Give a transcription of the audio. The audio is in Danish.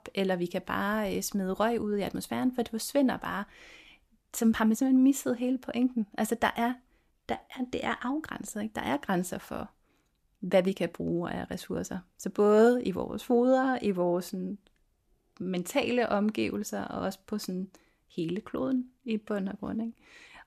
eller vi kan bare smide røg ud i atmosfæren, for det forsvinder bare. Så har man simpelthen misset hele pointen. Altså, der er, der er, det er afgrænset. Der er grænser for, hvad vi kan bruge af ressourcer. Så både i vores foder, i vores sådan, mentale omgivelser, og også på sådan, hele kloden i bund og grund. Ikke?